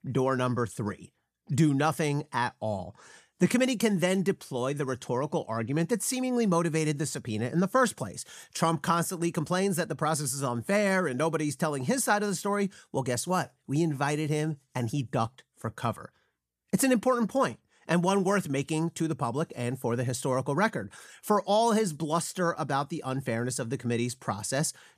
door number three do nothing at all. The committee can then deploy the rhetorical argument that seemingly motivated the subpoena in the first place. Trump constantly complains that the process is unfair and nobody's telling his side of the story. Well, guess what? We invited him and he ducked for cover. It's an important point. And one worth making to the public and for the historical record. For all his bluster about the unfairness of the committee's process,